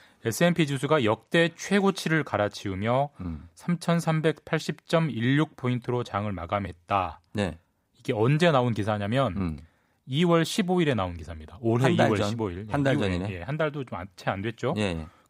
S&P 지수가 역대 최고치를 갈아치우며 음. 3380.16포인트로 장을 마감했다. 예. 이게 언제 나온 기사냐면 음. 2월 15일에 나온 기사입니다. 올해 한달 2월 전, 15일. 한달전이네한 예, 달도 채안 됐죠. 예예.